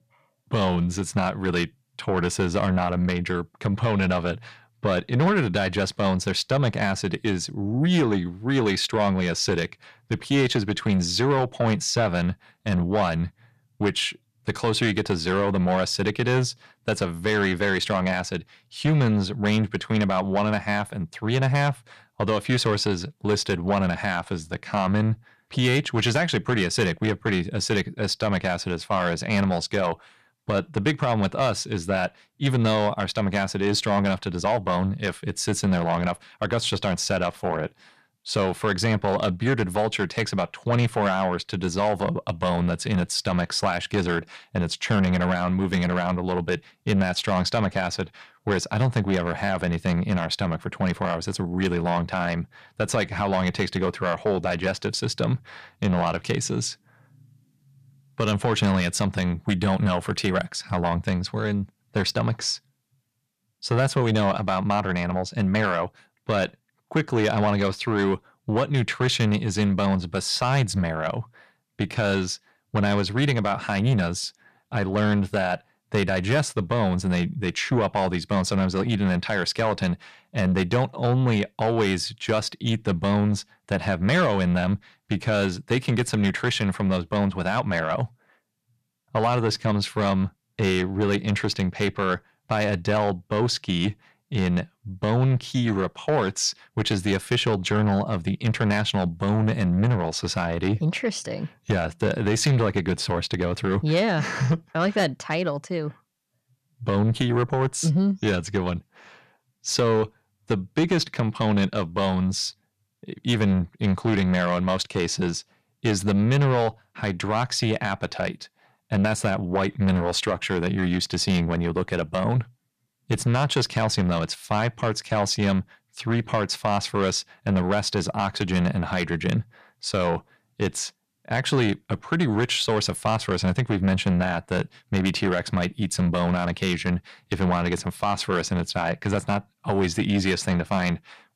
bones. It's not really tortoises are not a major component of it. But in order to digest bones, their stomach acid is really, really strongly acidic. The pH is between 0.7 and 1, which the closer you get to zero, the more acidic it is. That's a very, very strong acid. Humans range between about one and a half and three and a half. Although a few sources listed one and a half as the common pH, which is actually pretty acidic. We have pretty acidic stomach acid as far as animals go. But the big problem with us is that even though our stomach acid is strong enough to dissolve bone if it sits in there long enough, our guts just aren't set up for it so for example a bearded vulture takes about 24 hours to dissolve a, a bone that's in its stomach slash gizzard and it's churning it around moving it around a little bit in that strong stomach acid whereas i don't think we ever have anything in our stomach for 24 hours that's a really long time that's like how long it takes to go through our whole digestive system in a lot of cases but unfortunately it's something we don't know for t-rex how long things were in their stomachs so that's what we know about modern animals and marrow but Quickly, I want to go through what nutrition is in bones besides marrow. Because when I was reading about hyenas, I learned that they digest the bones and they, they chew up all these bones. Sometimes they'll eat an entire skeleton. And they don't only always just eat the bones that have marrow in them, because they can get some nutrition from those bones without marrow. A lot of this comes from a really interesting paper by Adele Boski. In Bone Key Reports, which is the official journal of the International Bone and Mineral Society. Interesting. Yeah, the, they seemed like a good source to go through. Yeah, I like that title too. bone Key Reports? Mm-hmm. Yeah, it's a good one. So, the biggest component of bones, even including marrow in most cases, is the mineral hydroxyapatite. And that's that white mineral structure that you're used to seeing when you look at a bone. It's not just calcium though it's 5 parts calcium, 3 parts phosphorus and the rest is oxygen and hydrogen. So it's actually a pretty rich source of phosphorus and I think we've mentioned that that maybe T-Rex might eat some bone on occasion if it wanted to get some phosphorus in its diet because that's not always the easiest thing to find.